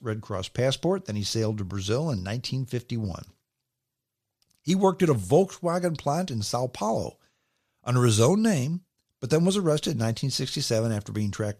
Red Cross passport, then he sailed to Brazil in 1951. He worked at a Volkswagen plant in Sao Paulo under his own name, but then was arrested in 1967 after being